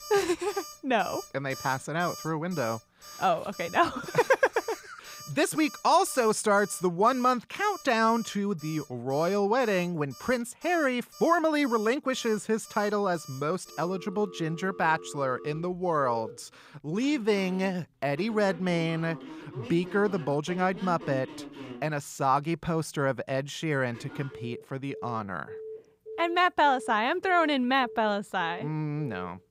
no and they pass it out through a window oh okay no This week also starts the one month countdown to the royal wedding when Prince Harry formally relinquishes his title as most eligible Ginger Bachelor in the world, leaving Eddie Redmayne, Beaker the Bulging Eyed Muppet, and a soggy poster of Ed Sheeran to compete for the honor. And Matt Bellisai. I'm throwing in Matt Bellisai. Mm, no.